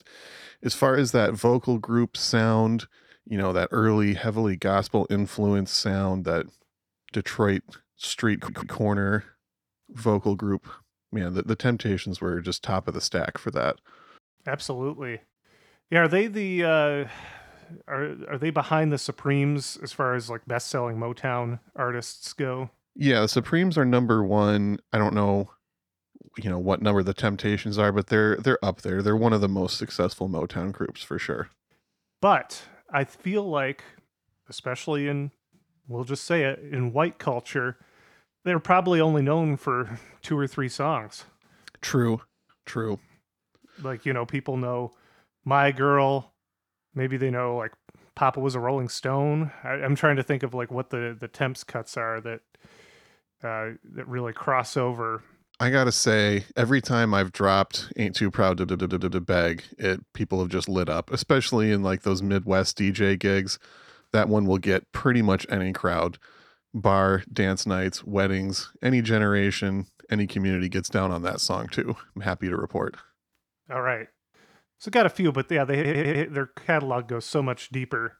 as far as that vocal group sound you know that early heavily gospel influenced sound that detroit street corner vocal group man the, the temptations were just top of the stack for that absolutely yeah are they the uh, are, are they behind the supremes as far as like best-selling motown artists go yeah, the Supremes are number one. I don't know, you know what number the Temptations are, but they're they're up there. They're one of the most successful Motown groups for sure. But I feel like, especially in, we'll just say it in white culture, they're probably only known for two or three songs. True, true. Like you know, people know "My Girl." Maybe they know like "Papa Was a Rolling Stone." I, I'm trying to think of like what the the Temps cuts are that. Uh, that really cross over. I gotta say, every time I've dropped "Ain't Too Proud to Beg," it people have just lit up. Especially in like those Midwest DJ gigs, that one will get pretty much any crowd. Bar dance nights, weddings, any generation, any community gets down on that song too. I'm happy to report. All right, so got a few, but yeah, they their catalog goes so much deeper.